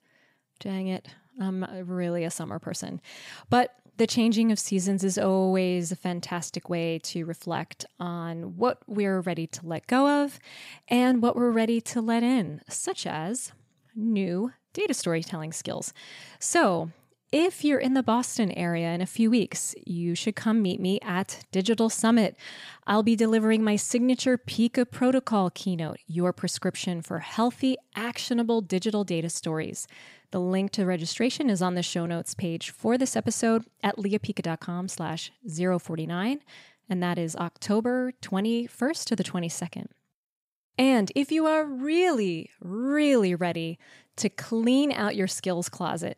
dang it i'm really a summer person but the changing of seasons is always a fantastic way to reflect on what we're ready to let go of and what we're ready to let in, such as new data storytelling skills. So, if you're in the Boston area in a few weeks, you should come meet me at Digital Summit. I'll be delivering my signature Pika Protocol keynote, your prescription for healthy, actionable digital data stories. The link to registration is on the show notes page for this episode at slash 49 and that is October 21st to the 22nd. And if you are really, really ready to clean out your skills closet